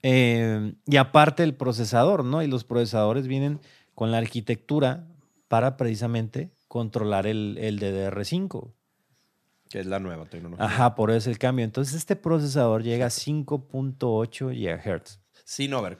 Eh, y aparte el procesador, ¿no? Y los procesadores vienen con la arquitectura para precisamente controlar el, el DDR5. Que es la nueva tecnología. Ajá, por eso es el cambio. Entonces este procesador llega a 5.8 GHz. Yeah, Sin